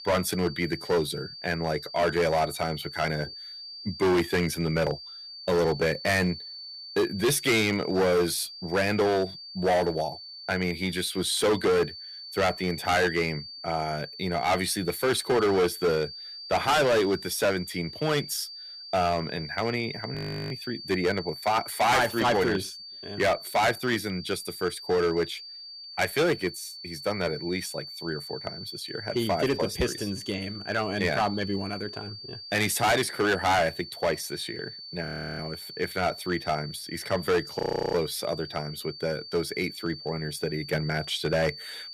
Brunson would be the closer, and like RJ a lot of times would kind of buoy things in the middle a little bit. And this game was Randall wall to wall, I mean, he just was so good throughout the entire game. Uh, you know, obviously the first quarter was the the highlight with the seventeen points, um, and how many? How many three did he end up with? Five, five, five three five pointers. Yeah. yeah, five threes in just the first quarter. Which I feel like it's he's done that at least like three or four times this year. Had he five did it the threes. Pistons game. I don't any yeah. problem. Maybe one other time. Yeah, and he's tied his career high. I think twice this year. Now, if if not three times, he's come very close other times with the those eight three pointers that he again matched today.